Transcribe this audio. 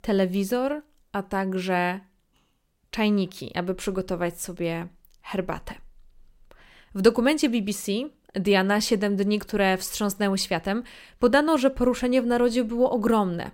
telewizor, a także czajniki, aby przygotować sobie herbatę. W dokumencie BBC, Diana Siedem Dni, które wstrząsnęły światem, podano, że poruszenie w narodzie było ogromne.